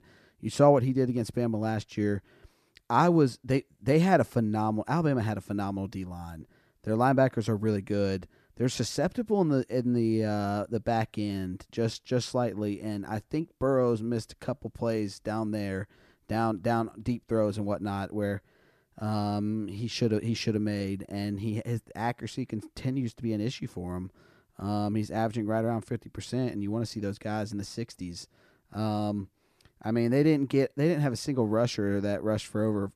You saw what he did against Bama last year. I was they, they had a phenomenal Alabama had a phenomenal D line. Their linebackers are really good. They're susceptible in the in the uh, the back end just, just slightly, and I think Burroughs missed a couple plays down there, down down deep throws and whatnot where um he should have he should have made and he, his accuracy continues to be an issue for him. Um he's averaging right around 50% and you want to see those guys in the 60s. Um I mean they didn't get they didn't have a single rusher that rushed for over